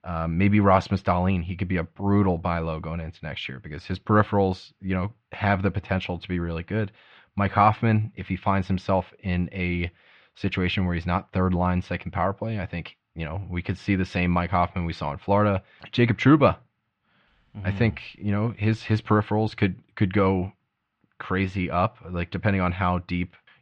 maybe Rasmus Dahleen. He could be a brutal buy low going into next year because his peripherals, you know, have the potential to be really good. Mike Hoffman, if he finds himself in a situation where he's not third line, second power play, I think. You know, we could see the same Mike Hoffman we saw in Florida. Jacob Truba. Mm-hmm. I think, you know, his his peripherals could could go crazy up, like depending on how deep